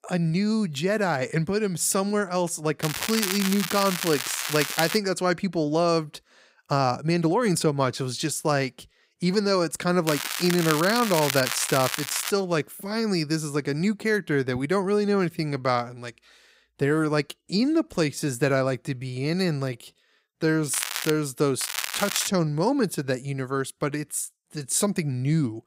a new Jedi and put him somewhere else, like completely new conflicts. Like I think that's why people loved uh, Mandalorian so much. It was just like even though it's kind of like in and around all that stuff it's still like finally this is like a new character that we don't really know anything about and like they're like in the places that i like to be in and like there's there's those touchstone moments of that universe but it's it's something new